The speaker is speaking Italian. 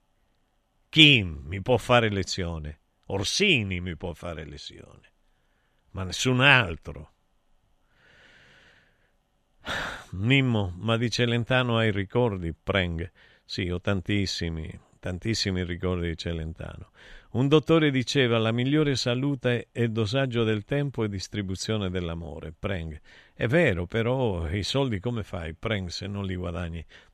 Kim mi può fare lezione? Orsini mi può fare lezione, ma nessun altro. Mimmo, ma di Celentano hai ricordi? Preng, sì, ho tantissimi, tantissimi ricordi di Celentano. Un dottore diceva la migliore salute è il dosaggio del tempo e distribuzione dell'amore. Preng, è vero, però i soldi, come fai? Preng, se non li guadagni,